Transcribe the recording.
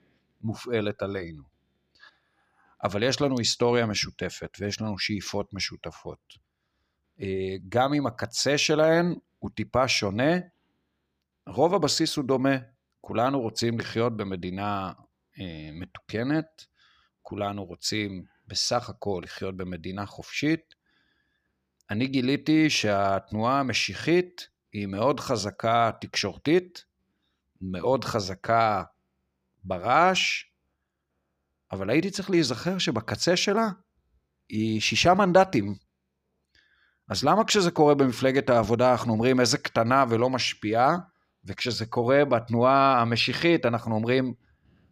ש... עלינו. אבל יש לנו היסטוריה משותפת ויש לנו שאיפות משותפות. גם אם הקצה שלהן הוא טיפה שונה, רוב הבסיס הוא דומה. כולנו רוצים לחיות במדינה אה, מתוקנת, כולנו רוצים בסך הכל לחיות במדינה חופשית. אני גיליתי שהתנועה המשיחית היא מאוד חזקה תקשורתית, מאוד חזקה ברעש, אבל הייתי צריך להיזכר שבקצה שלה היא שישה מנדטים. אז למה כשזה קורה במפלגת העבודה אנחנו אומרים איזה קטנה ולא משפיעה, וכשזה קורה בתנועה המשיחית אנחנו אומרים,